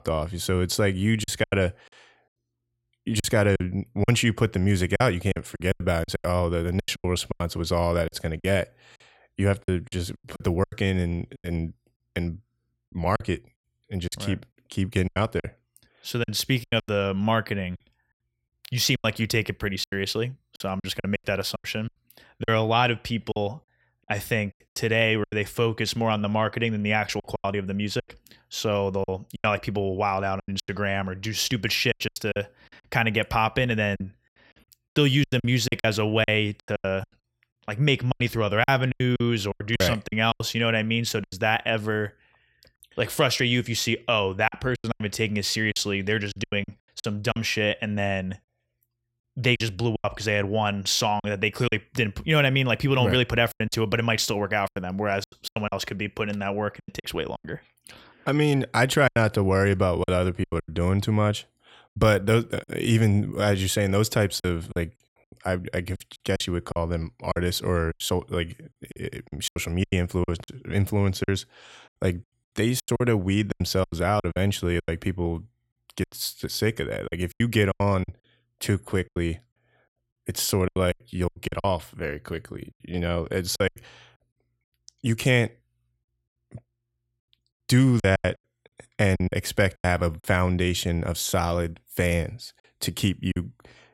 off. So it's like you just gotta. You just gotta once you put the music out, you can't forget about it and say, Oh, the initial response was all that it's gonna get. You have to just put the work in and and, and market and just right. keep keep getting out there. So then speaking of the marketing, you seem like you take it pretty seriously. So I'm just gonna make that assumption. There are a lot of people, I think, today where they focus more on the marketing than the actual quality of the music. So they'll you know, like people will wild out on Instagram or do stupid shit just to Kind of get popping, and then they'll use the music as a way to like make money through other avenues or do right. something else. You know what I mean? So, does that ever like frustrate you if you see, oh, that person's not even taking it seriously? They're just doing some dumb shit, and then they just blew up because they had one song that they clearly didn't, you know what I mean? Like, people don't right. really put effort into it, but it might still work out for them. Whereas someone else could be putting in that work and it takes way longer. I mean, I try not to worry about what other people are doing too much. But those, even as you're saying, those types of like, I, I guess you would call them artists or so, like social media influencers, like they sort of weed themselves out eventually, like people get sick of that. Like if you get on too quickly, it's sort of like you'll get off very quickly, you know? It's like, you can't do that, and expect to have a foundation of solid fans to keep you